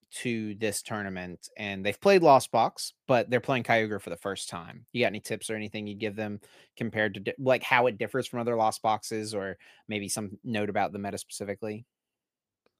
to this tournament and they've played Lost Box, but they're playing Kyogre for the first time, you got any tips or anything you'd give them compared to di- like how it differs from other Lost Boxes, or maybe some note about the meta specifically?